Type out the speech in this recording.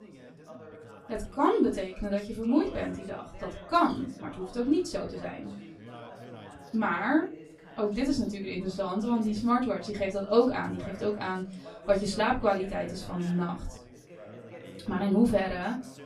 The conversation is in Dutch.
Het kan betekenen dat je vermoeid bent die dag, dat kan, maar het hoeft ook niet zo te zijn. Maar, ook dit is natuurlijk interessant, want die smartwatch die geeft dat ook aan. Die geeft ook aan wat je slaapkwaliteit is van die nacht. Maar in hoeverre